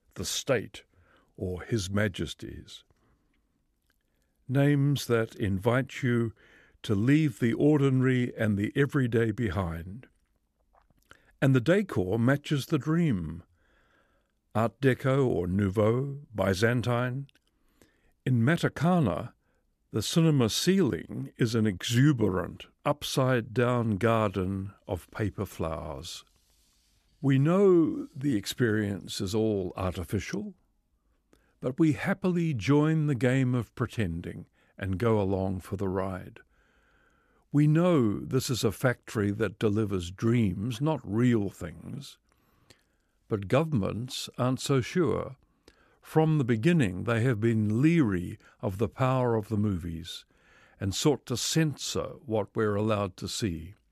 the State or His Majesty's. Names that invite you to leave the ordinary and the everyday behind. And the décor matches the dream. Art Deco or Nouveau, Byzantine. In Matakana, the cinema ceiling is an exuberant upside down garden of paper flowers. We know the experience is all artificial. But we happily join the game of pretending and go along for the ride. We know this is a factory that delivers dreams, not real things. But governments aren't so sure. From the beginning they have been leery of the power of the movies and sought to censor what we're allowed to see.